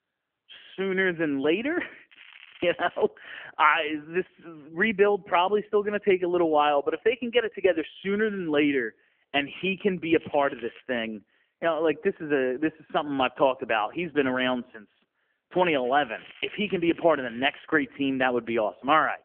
sooner than later, you know, I this rebuild probably still going to take a little while, but if they can get it together sooner than later, and he can be a part of this thing you know like this is a this is something I've talked about he's been around since 2011 if he can be a part of the next great team that would be awesome all